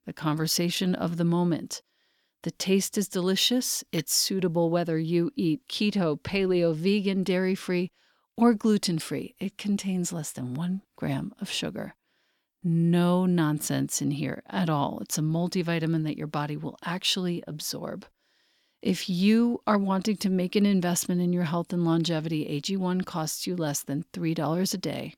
The conversation of the moment. The taste is delicious. It's suitable whether you eat keto, paleo, vegan, dairy free, or gluten free. It contains less than one gram of sugar. No nonsense in here at all. It's a multivitamin that your body will actually absorb. If you are wanting to make an investment in your health and longevity, AG1 costs you less than $3 a day,